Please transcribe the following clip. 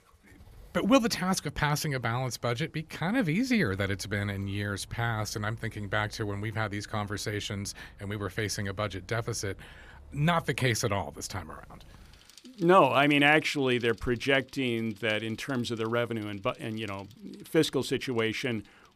But will the task of passing a balanced budget be kind of easier than it's been in years past? And I'm thinking back to when we've had these conversations and we were facing a budget deficit, not the case at all this time around. No, I mean, actually, they're projecting that in terms of the revenue and and you know, fiscal situation,